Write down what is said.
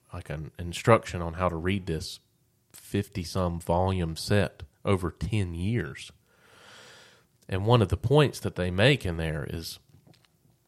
like an instruction on how to read this 50 some volume set over 10 years. And one of the points that they make in there is